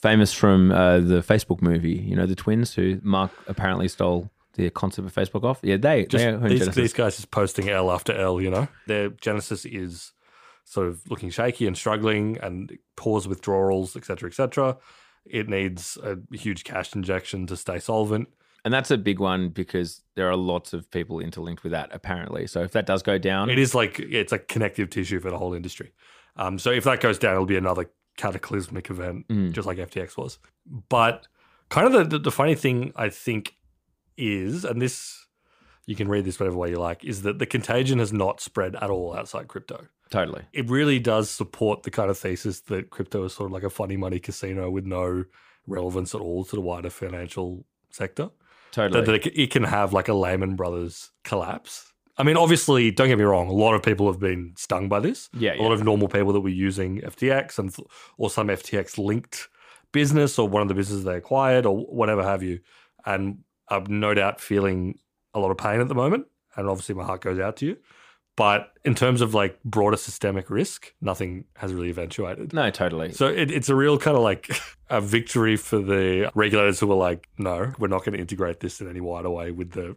Famous from uh, the Facebook movie. You know, the Twins, who Mark apparently stole the concept of Facebook off. Yeah, they, just they own these, these guys are posting L after L, you know? Their Genesis is. Sort of looking shaky and struggling and pause withdrawals, et cetera, et cetera. It needs a huge cash injection to stay solvent. And that's a big one because there are lots of people interlinked with that, apparently. So if that does go down. It is like it's a connective tissue for the whole industry. Um, so if that goes down, it'll be another cataclysmic event, mm. just like FTX was. But kind of the, the, the funny thing I think is, and this, you can read this whatever way you like, is that the contagion has not spread at all outside crypto. Totally. It really does support the kind of thesis that crypto is sort of like a funny money casino with no relevance at all to the wider financial sector. Totally. That, that it can have like a Lehman Brothers collapse. I mean, obviously, don't get me wrong, a lot of people have been stung by this. Yeah. A yeah. lot of normal people that were using FTX and or some FTX linked business or one of the businesses they acquired or whatever have you. And I'm no doubt feeling a lot of pain at the moment. And obviously, my heart goes out to you. But in terms of like broader systemic risk, nothing has really eventuated. No, totally. So it, it's a real kind of like a victory for the regulators who were like, "No, we're not going to integrate this in any wider way with the